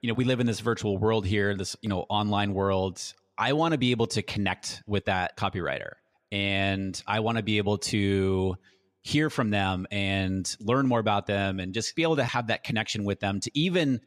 you know, we live in this virtual world here, this, you know, online world. I want to be able to connect with that copywriter. And I want to be able to hear from them and learn more about them and just be able to have that connection with them to even